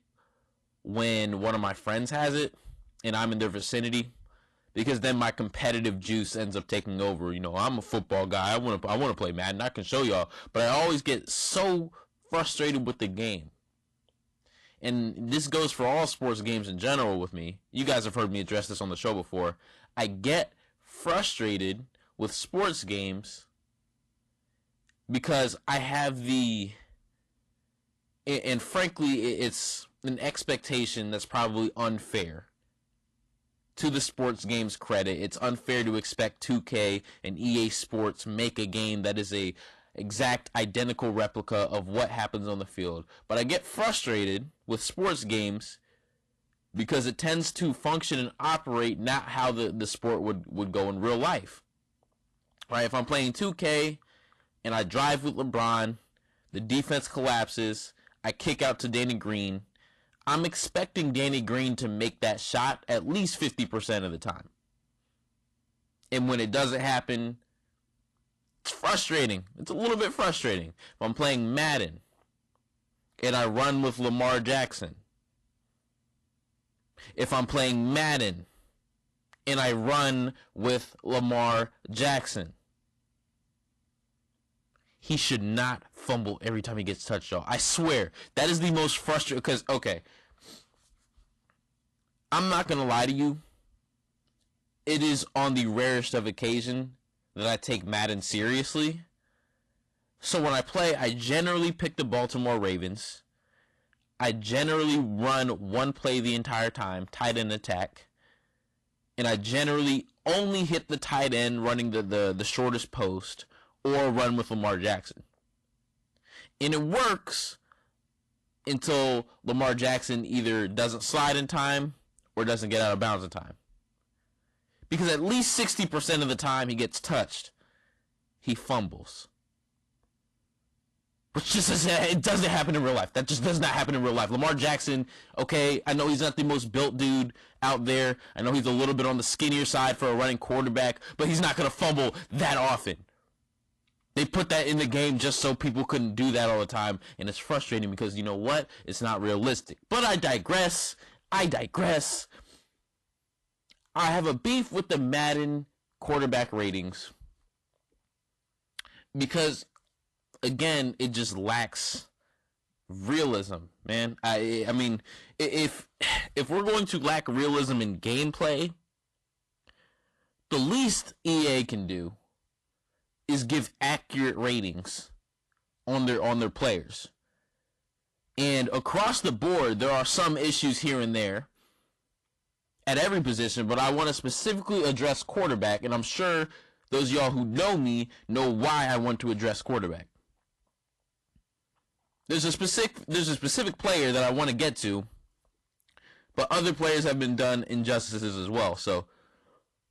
When one of my friends has it and I'm in their vicinity, because then my competitive juice ends up taking over. You know, I'm a football guy. I wanna I want to play Madden. I can show y'all, but I always get so frustrated with the game. And this goes for all sports games in general with me. You guys have heard me address this on the show before. I get frustrated with sports games because I have the and frankly, it's an expectation that's probably unfair to the sports game's credit. It's unfair to expect 2K and EA Sports make a game that is a exact identical replica of what happens on the field. But I get frustrated with sports games because it tends to function and operate not how the, the sport would, would go in real life. Right? If I'm playing 2K and I drive with LeBron, the defense collapses. I kick out to Danny Green. I'm expecting Danny Green to make that shot at least 50% of the time. And when it doesn't happen, it's frustrating. It's a little bit frustrating. If I'm playing Madden and I run with Lamar Jackson, if I'm playing Madden and I run with Lamar Jackson, he should not fumble every time he gets touched y'all. I swear. That is the most frustrating. Because okay. I'm not gonna lie to you. It is on the rarest of occasion that I take Madden seriously. So when I play, I generally pick the Baltimore Ravens. I generally run one play the entire time, tight end attack, and I generally only hit the tight end running the the, the shortest post or run with Lamar Jackson. And it works until Lamar Jackson either doesn't slide in time or doesn't get out of bounds in time. Because at least 60% of the time he gets touched, he fumbles. Which just as it doesn't happen in real life. That just does not happen in real life. Lamar Jackson, okay, I know he's not the most built dude out there. I know he's a little bit on the skinnier side for a running quarterback, but he's not going to fumble that often. They put that in the game just so people couldn't do that all the time and it's frustrating because you know what it's not realistic. But I digress. I digress. I have a beef with the Madden quarterback ratings. Because again, it just lacks realism, man. I I mean, if if we're going to lack realism in gameplay, the least EA can do is give accurate ratings on their on their players. And across the board, there are some issues here and there at every position, but I want to specifically address quarterback and I'm sure those of y'all who know me know why I want to address quarterback. There's a specific there's a specific player that I want to get to, but other players have been done injustices as well, so